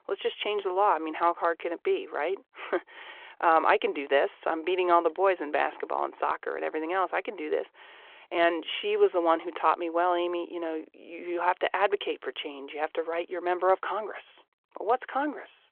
let's just change the law. I mean, how hard can it be, right? um, I can do this. I'm beating all the boys in basketball and soccer and everything else. I can do this. And she was the one who taught me, Well, Amy, you know, you have to advocate for change, you have to write your member of Congress. Well, what's Congress?